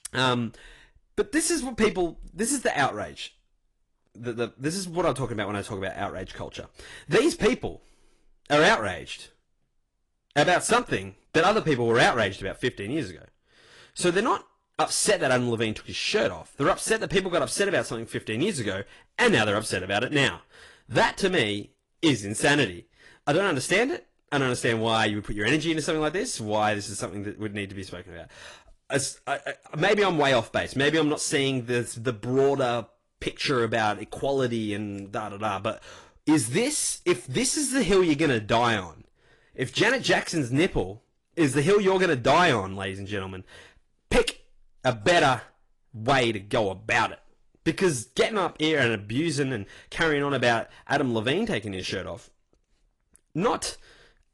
But this is what people, this is the outrage. The, the, this is what I'm talking about when I talk about outrage culture. These people are outraged about something that other people were outraged about 15 years ago. So they're not upset that Adam Levine took his shirt off. They're upset that people got upset about something 15 years ago and now they're upset about it now. That to me is insanity. I don't understand it. I don't understand why you would put your energy into something like this, why this is something that would need to be spoken about. As, uh, maybe I'm way off base. Maybe I'm not seeing this, the broader picture about equality and da da da. But is this, if this is the hill you're going to die on, if Janet Jackson's nipple is the hill you're going to die on, ladies and gentlemen, pick a better way to go about it. Because getting up here and abusing and carrying on about Adam Levine taking his shirt off, not